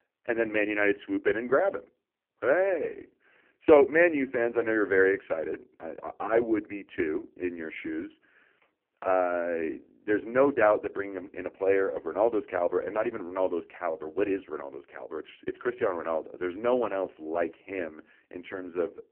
And then Man United swoop in and grab him. Hey, so Man U fans, I know you're very excited. I I would be too in your shoes. Uh, there's no doubt that bringing in a player of Ronaldo's caliber, and not even Ronaldo's caliber. What is Ronaldo's caliber? It's it's Cristiano Ronaldo. There's no one else like him in terms of